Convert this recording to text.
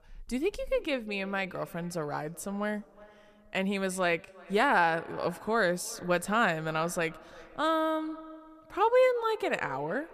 Do you think you could give me and my girlfriends a ride somewhere? And he was like, Yeah, of course. What time? And I was like, "Um, Probably in like an hour.